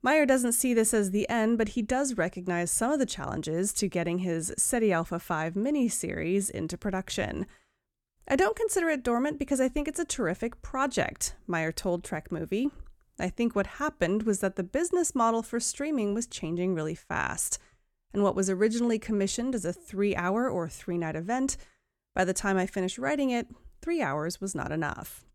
Meyer doesn't see this as the end, but he does recognize some of the challenges to getting his SETI Alpha 5 miniseries into production. I don't consider it dormant because I think it's a terrific project, Meyer told Trek Movie. I think what happened was that the business model for streaming was changing really fast. And what was originally commissioned as a three hour or three night event, by the time I finished writing it, three hours was not enough.